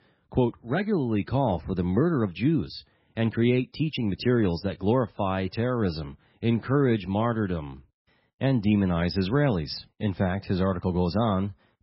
quote regularly call for the murder of jews and create teaching materials that glorify terrorism encourage martyrdom and demonize israelis. in fact, his article goes on